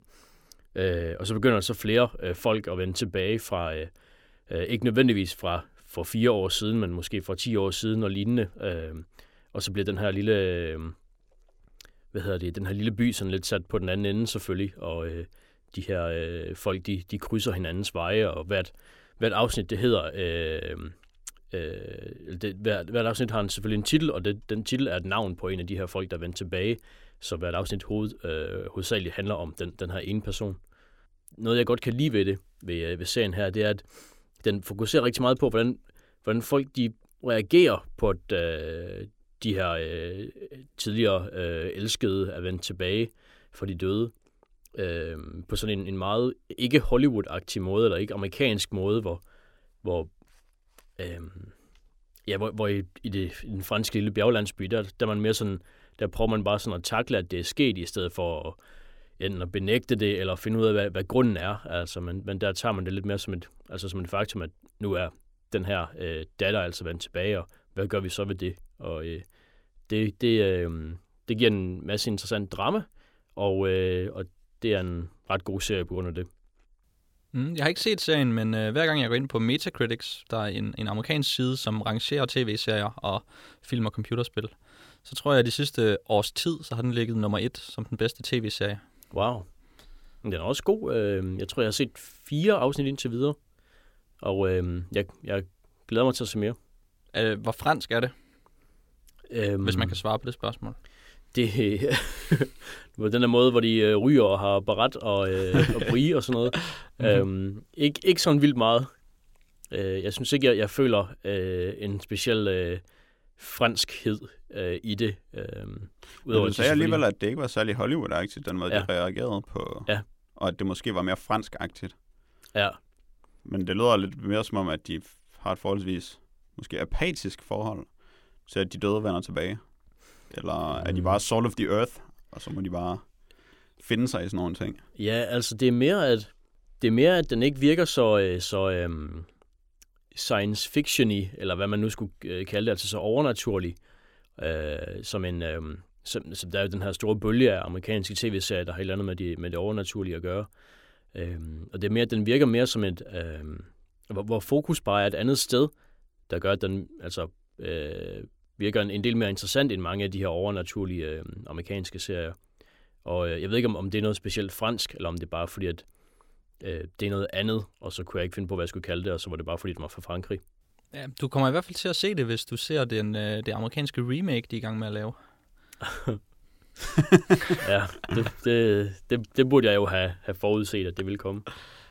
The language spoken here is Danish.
Øh, og så begynder så altså flere øh, folk at vende tilbage fra, øh, øh, ikke nødvendigvis fra for fire år siden, men måske fra ti år siden og lignende. Øh, og så bliver den her lille øh, hvad hedder det, Den her lille by sådan lidt sat på den anden ende selvfølgelig, og øh, de her øh, folk de de krydser hinandens veje og hvert, hvert afsnit det hedder øh, øh, det, hvert, hvert afsnit har en, selvfølgelig en titel og det, den titel er et navn på en af de her folk der er vendt tilbage. Så hvert afsnit hoved øh, hovedsageligt handler om den den her ene person. Noget jeg godt kan lide ved det ved øh, ved sagen her, det er at den fokuserer rigtig meget på hvordan hvordan folk de reagerer på et, øh, de her øh, tidligere øh, elskede er vendt tilbage for de døde. Øh, på sådan en, en meget ikke Hollywood-agtig måde, eller ikke amerikansk måde, hvor hvor øh, ja, hvor, hvor i, det, i den franske lille bjerglandsby, der, der man mere sådan, der prøver man bare sådan at takle, at det er sket, i stedet for at, enten at benægte det, eller finde ud af, hvad, hvad grunden er, altså, men, men der tager man det lidt mere som et, altså som et faktum, at nu er den her øh, datter altså vandt tilbage, og hvad gør vi så ved det? Og øh, det, det, øh, det giver en masse interessant drama, og, øh, og det er en ret god serie på grund af det. Mm, jeg har ikke set serien, men øh, hver gang jeg går ind på Metacritics, der er en en amerikansk side, som rangerer tv-serier og filmer computerspil, så tror jeg, at de sidste års tid, så har den ligget nummer et som den bedste tv-serie. Wow. Den er også god. Jeg tror, jeg har set fire afsnit indtil videre, og øh, jeg, jeg glæder mig til at se mere. Hvor fransk er det, øhm... hvis man kan svare på det spørgsmål? Det Den der måde, hvor de ryger og har barat og, øh, og brie og sådan noget. mm-hmm. øhm, ikke, ikke sådan vildt meget. Øh, jeg synes ikke, jeg, jeg føler øh, en speciel øh, franskhed øh, i det. Øh, udover Men du sagde alligevel, fordi... at det ikke var særlig Hollywood-agtigt, den måde, ja. de reagerede på. Ja. Og at det måske var mere fransk-agtigt. Ja. Men det lyder lidt mere som om, at de har et forholdsvis måske apatisk forhold til, at de døde vender tilbage. Eller er de bare sol of the earth, og så må de bare finde sig i sådan ting. Ja, altså det er mere at. Det er mere, at den ikke virker så. så øhm, science fiction eller hvad man nu skulle kalde det, altså så overnaturlig. Øh, som en. Øh, som der er jo den her store bølge af amerikanske TV serier der har helt andet med, med det overnaturlige at gøre. Øh, og det er mere, at den virker mere som et. Øh, hvor, hvor fokus bare er et andet sted, der gør, at den altså. Øh, Virker en, en del mere interessant end mange af de her overnaturlige øh, amerikanske serier. Og øh, jeg ved ikke om det er noget specielt fransk, eller om det er bare er fordi, at, øh, det er noget andet, og så kunne jeg ikke finde på, hvad jeg skulle kalde det, og så var det bare fordi, at det var fra Frankrig. Ja, du kommer i hvert fald til at se det, hvis du ser den, øh, det amerikanske remake, de i gang med at lave. ja, det, det, det, det burde jeg jo have, have forudset, at det ville komme.